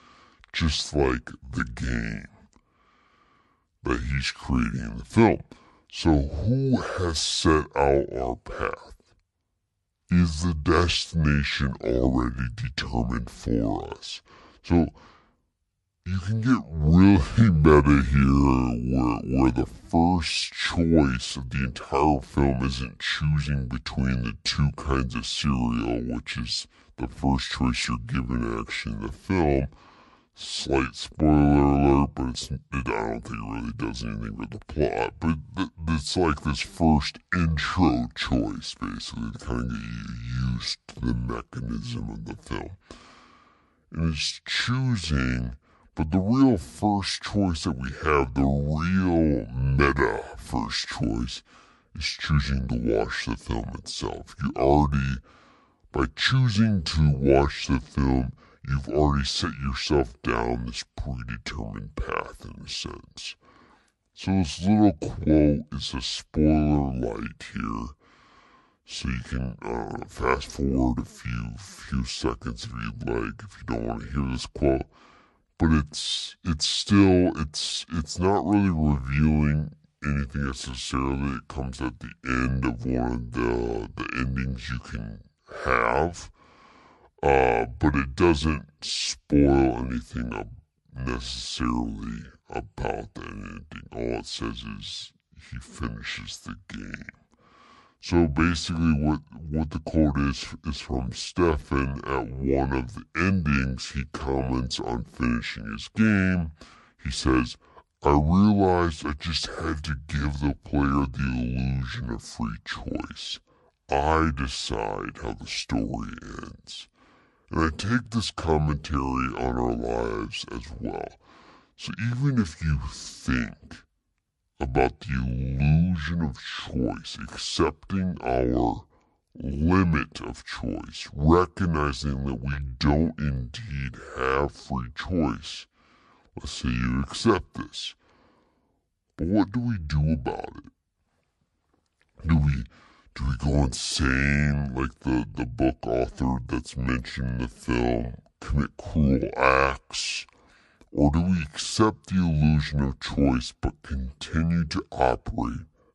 just like the game that he's creating in the film. So, who has set out our path? Is the destination already determined for us? So, you can get really meta here, where, where the first choice of the entire film isn't choosing between the two kinds of cereal, which is the first choice you're given actually in the film. Slight spoiler alert, but it's it, I don't think it really does anything with the plot, but th- it's like this first intro choice, basically, to kind of get you used to the mechanism of the film. And it's choosing, but the real first choice that we have, the real meta first choice, is choosing to watch the film itself. You already by choosing to watch the film, you've already set yourself down this predetermined path in a sense. So this little quote is a spoiler light here, so you can I don't know fast forward a few few seconds if you'd like if you don't want to hear this quote, but it's it's still it's it's not really revealing anything necessarily. It comes at the end of one of the the endings you can have, uh, but it doesn't spoil anything necessarily about that ending. All it says is he finishes the game. So basically, what, what the quote is is from Stefan at one of the endings. He comments on finishing his game. He says, I realized I just had to give the player the illusion of free choice. I decide how the story ends. And I take this commentary on our lives as well. So even if you think about the illusion of choice, accepting our limit of choice, recognizing that we don't indeed have free choice, let's say you accept this, but what do we do about it? Do we, do we go insane like the, the book author that's mentioned in the film commit cruel acts or do we accept the illusion of choice but continue to operate